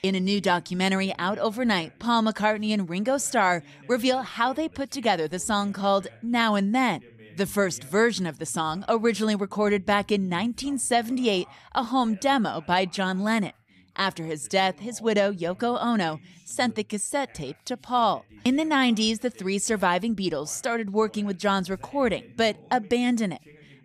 In a new documentary out overnight, Paul McCartney and Ringo Starr reveal how they put together the song called Now and Then. The first version of the song originally recorded back in 1978, a home demo by John Lennon. After his death, his widow, Yoko Ono, sent the cassette tape to Paul. In the 90s, the three surviving Beatles started working with John's recording, but abandoned it.